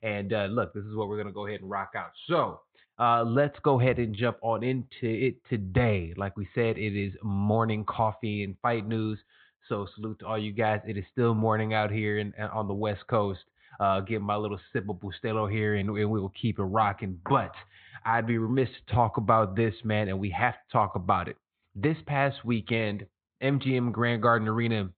and uh, look this is what we're gonna go ahead and rock out so uh, let's go ahead and jump on into it today like we said it is morning coffee and fight news so salute to all you guys it is still morning out here and on the west coast uh, get my little sip of Bustelo here and, and we will keep it rocking. But I'd be remiss to talk about this, man, and we have to talk about it. This past weekend, MGM Grand Garden Arena,